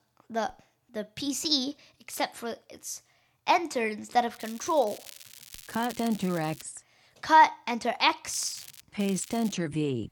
the the pc except for it's enter instead of control cut enter x cut enter x paste enter v